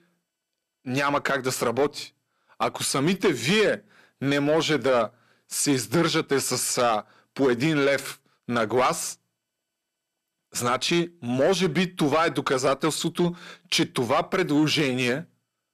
няма как да сработи. Ако самите вие не може да се издържате с а, по един лев на глас, значи, може би това е доказателството, че това предложение,